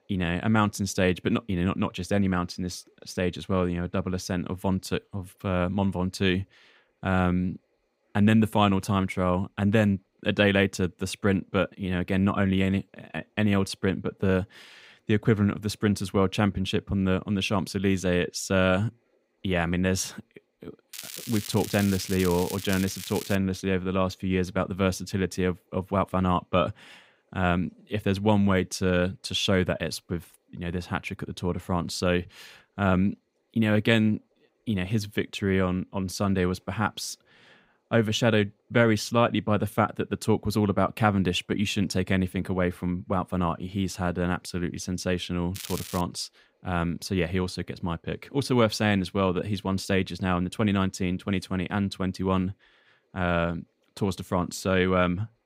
uh, you know, a mountain stage, but not you know not not just any mountain stage as well. You know, a double ascent of von T- of uh, Mont Ventoux. um, and then the final time trial, and then. A day later, the sprint, but you know, again, not only any any old sprint, but the the equivalent of the sprinters' world championship on the on the champs elysees. It's uh, yeah, I mean, there's we've talked endlessly, or, or journalists have talked endlessly over the last few years about the versatility of, of Wout van Art, But um, if there's one way to to show that it's with you know this hat trick at the Tour de France, so um, you know, again, you know, his victory on on Sunday was perhaps overshadowed very slightly by the fact that the talk was all about Cavendish, but you shouldn't take anything away from Wout van Aert. He's had an absolutely sensational Tour de France. Um, so yeah, he also gets my pick. Also worth saying as well that he's won stages now in the 2019, 2020 and 21 uh, Tours de France. So, um,